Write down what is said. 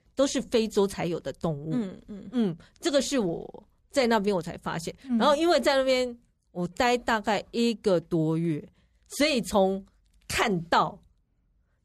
都是非洲才有的动物。嗯嗯嗯，这个是我。在那边我才发现，然后因为在那边我待大概一个多月、嗯，所以从看到